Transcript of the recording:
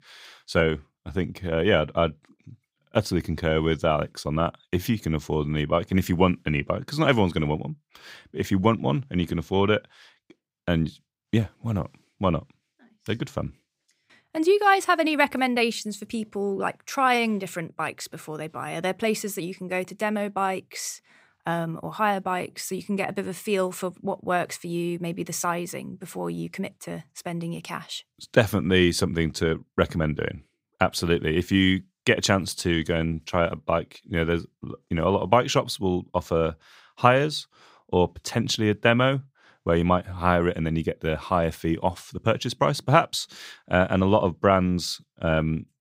So I think, uh, yeah, I'd, I'd utterly concur with Alex on that. If you can afford an e bike and if you want an e bike, because not everyone's going to want one, but if you want one and you can afford it, and yeah, why not? Why not? Nice. They're good fun. And do you guys have any recommendations for people like trying different bikes before they buy? Are there places that you can go to demo bikes um, or hire bikes so you can get a bit of a feel for what works for you? Maybe the sizing before you commit to spending your cash. It's definitely something to recommend doing. Absolutely. If you get a chance to go and try a bike, you know there's you know a lot of bike shops will offer hires or potentially a demo. Where you might hire it, and then you get the higher fee off the purchase price, perhaps. Uh, and a lot of brands um,